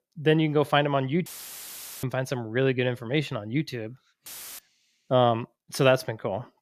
then you can go find them on youtube can find some really good information on youtube um so that's been cool